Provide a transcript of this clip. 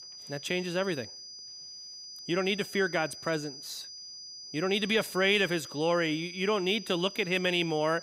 and that changes everything you don't need to fear god's presence you don't need to be afraid of his glory you don't need to look at him anymore